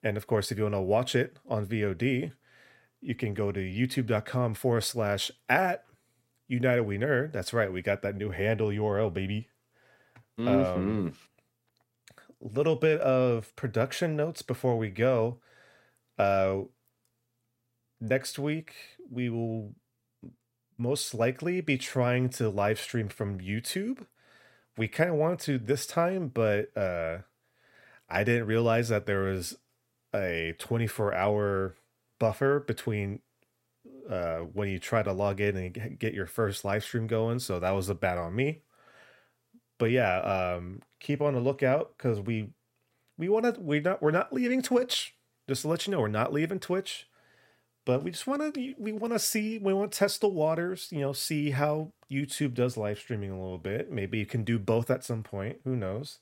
And of course, if you want to watch it on VOD, you can go to YouTube.com forward slash at United We Nerd. That's right, we got that new handle URL, baby. A mm-hmm. um, little bit of production notes before we go. Uh, next week we will most likely be trying to live stream from youtube we kind of wanted to this time but uh, i didn't realize that there was a 24 hour buffer between uh, when you try to log in and get your first live stream going so that was a bad on me but yeah um, keep on the lookout because we we want to we're not we're not leaving twitch just to let you know we're not leaving twitch but we just want to we want to see we want to test the waters you know see how youtube does live streaming a little bit maybe you can do both at some point who knows